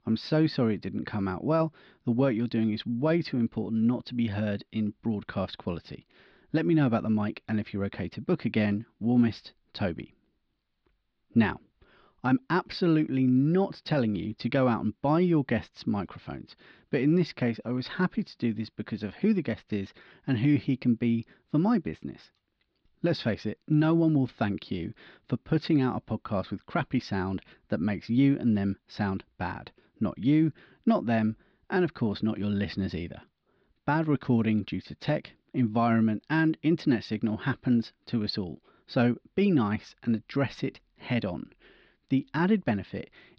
I'm so sorry it didn't come out well. The work you're doing is way too important not to be heard in broadcast quality. Let me know about the mic and if you're okay to book again. Warmest, Toby. Now. I'm absolutely not telling you to go out and buy your guests' microphones, but in this case, I was happy to do this because of who the guest is and who he can be for my business. Let's face it, no one will thank you for putting out a podcast with crappy sound that makes you and them sound bad. Not you, not them, and of course, not your listeners either. Bad recording due to tech, environment, and internet signal happens to us all. So be nice and address it head on. The added benefit